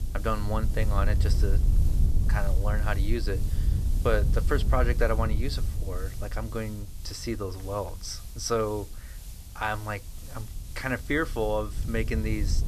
I've done one thing on it just to, kind of learn how to use it. But the first project that I want to use it for, like I'm going to see those welds. So I'm like, I'm kind of fearful of making these